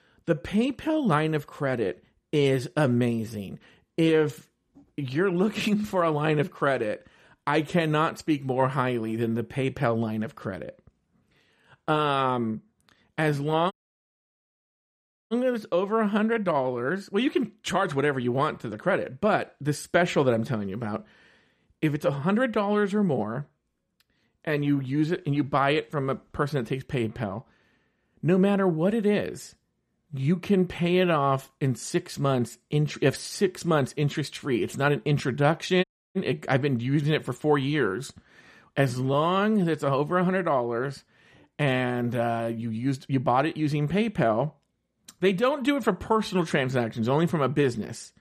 The PayPal line of credit is amazing. If you're looking for a line of credit, I cannot speak more highly than the PayPal line of credit. Um, as long as over a hundred dollars, well, you can charge whatever you want to the credit, but the special that I'm telling you about, if it's a hundred dollars or more and you use it and you buy it from a person that takes PayPal, no matter what it is, you can pay it off in six months, int- if six months interest free. It's not an introduction. It, I've been using it for four years. As long as it's over a hundred dollars, and uh, you used you bought it using PayPal, they don't do it for personal transactions. Only from a business.